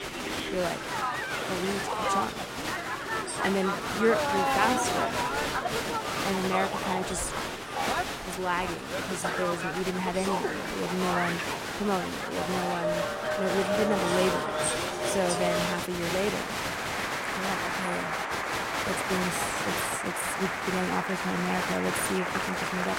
They're like, oh, we need to catch on. And then Europe grew faster, and America kind of just was lagging because there was no, we didn't have anyone there. We had no one promoting it. We had no one, no, we didn't have a label there. So then, half a year later, we're like, okay, let's bring this. Let's, let's, we've been getting offers from America. Let's see if we can just meet